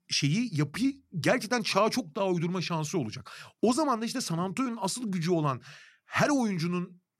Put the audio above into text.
şeyi yapıyı gerçekten çağa çok daha uydurma şansı olacak. O zaman da işte San Antonio'nun asıl gücü olan her oyuncunun